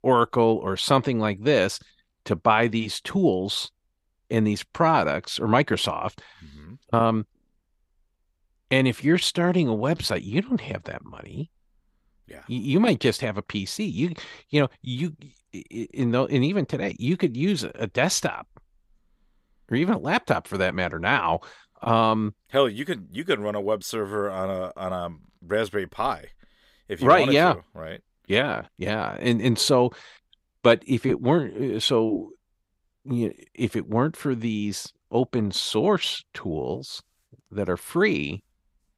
Oracle or something like this to buy these tools and these products or Microsoft. Mm-hmm. Um, and if you're starting a website, you don't have that money. Yeah, y- you might just have a PC. You, you know, you in the, and even today, you could use a desktop or even a laptop for that matter. Now, um, hell, you could you could run a web server on a on a Raspberry Pi, if you right, want yeah. to. Right. Yeah. Yeah. And and so but if it weren't so if it weren't for these open source tools that are free,